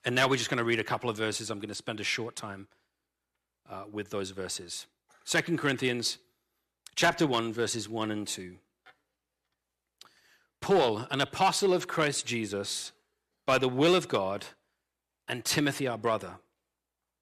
And now we're just going to read a couple of verses. I'm going to spend a short time uh, with those verses. 2 Corinthians, chapter one, verses one and two. Paul, an apostle of Christ Jesus, by the will of God, and Timothy, our brother,